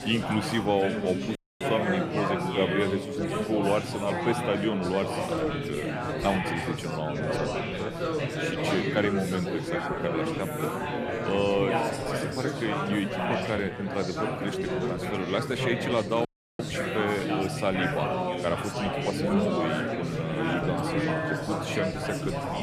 inclusiv au, au pus oamenii poze cu Gabriel Jesus în tricoul Arsenal, pe stadionul Arsenal, adică n-am înțeles de ce nu l-au anunțat încă și care e momentul exact pe care l-așteaptă. Uh, ți se pare că e o echipă care într-adevăr crește cu transferurile astea și aici îl adaug și pe Saliba, care a fost în echipa sezonului în Liga în sezonul trecut și am crezut că